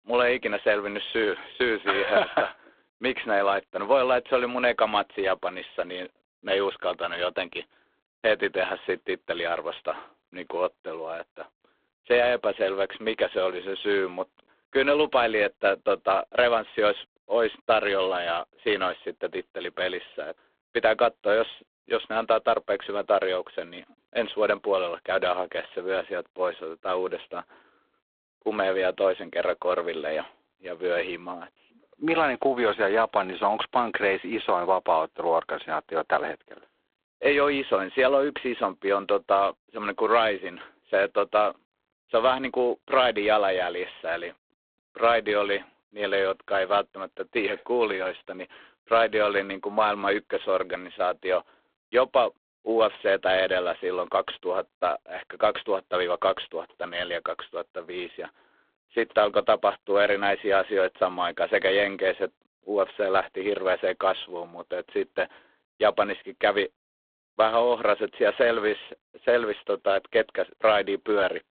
mulla ei ikinä selvinnyt syy, syy, siihen, että miksi ne ei laittanut. Voi olla, että se oli mun eka matsi Japanissa, niin ne ei uskaltanut jotenkin heti tehdä siitä titteliarvosta niin ottelua. Että se jäi epäselväksi, mikä se oli se syy, mutta kyllä ne lupaili, että tota, revanssi olisi, olisi, tarjolla ja siinä olisi sitten titteli pelissä. Et pitää katsoa, jos, jos, ne antaa tarpeeksi hyvän tarjouksen, niin ensi vuoden puolella käydään hakemaan se vyö sieltä pois, otetaan uudestaan kumee vielä toisen kerran korville ja, ja vyö himaa. Millainen kuvio siellä Japanissa on? Onko Pankreis isoin vapaa tällä hetkellä? Ei ole isoin. Siellä on yksi isompi, on tota, semmoinen kuin raisin, se, tota, se, on vähän niin kuin Pride Eli Pride oli niille, jotka ei välttämättä tiedä kuulijoista, niin Pride oli niin kuin maailman ykkösorganisaatio. Jopa UFCtä edellä silloin 2000, ehkä 2000-2004-2005 ja sitten alkoi tapahtua erinäisiä asioita samaan aikaan sekä jenkeiset UFC lähti hirveäseen kasvuun, mutta et sitten Japaniskin kävi vähän ohras, että siellä selvisi, selvis, tota, että ketkä raidia